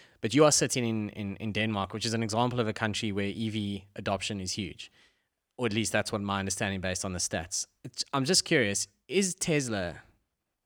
but you are sitting in, in, in denmark, which is an example of a country where ev adoption is huge. or at least that's what my understanding based on the stats. It's, i'm just curious, is tesla